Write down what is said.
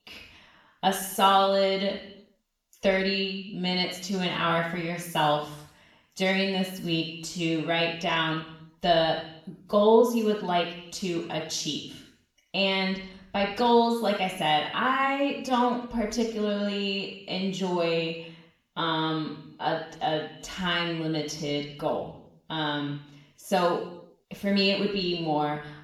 a solid 30 minutes to an hour for yourself during this week to write down the goals you would like to achieve. And by goals, like I said, I don't particularly enjoy um, a, a time limited goal. Um, so for me, it would be more